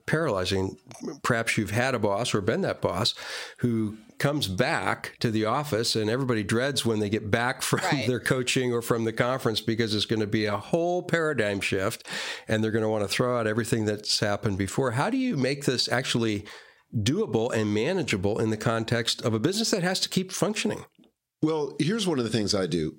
paralyzing. Perhaps you've had a boss or been that boss who comes back to the office and everybody dreads when they get back from right. their coaching or from the conference because it's going to be a whole paradigm shift and they're going to want to throw out everything that's happened before. How do you make this actually doable and manageable in the context of a business that has to keep functioning? Well, here's one of the things I do